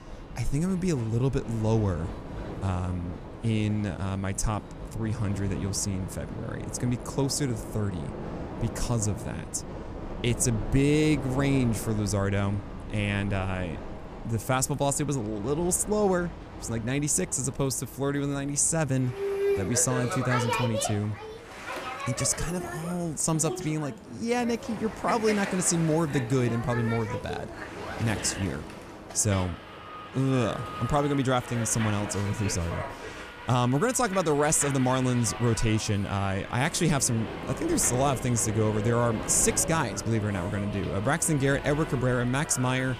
I think I'm gonna be a little bit lower um, in uh, my top 300 that you'll see in February. It's gonna be closer to 30 because of that. It's a big range for Luzardo, and uh, the fastball velocity was a little slower. It was like 96 as opposed to flirty with 97 that we saw in 2022. It just kind of all sums up to being like, yeah, Nikki, you're probably not going to see more of the good and probably more of the bad next year. So I'm probably going to be drafting someone else over Luzardo. Um, we're going to talk about the rest of the Marlins rotation. Uh, I actually have some, I think there's a lot of things to go over. There are six guys, believe it or not, we're going to do uh, Braxton Garrett, Edward Cabrera, Max Meyer,